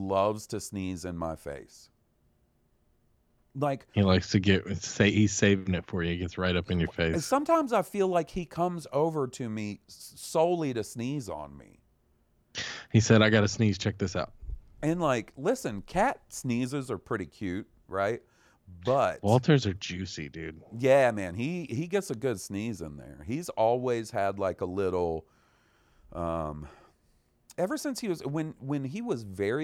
loves to sneeze in my face like he likes to get say he's saving it for you he gets right up in your face and sometimes i feel like he comes over to me solely to sneeze on me. he said i got to sneeze check this out and like listen cat sneezes are pretty cute right. But Walters are juicy, dude. Yeah, man. He he gets a good sneeze in there. He's always had like a little um ever since he was when when he was very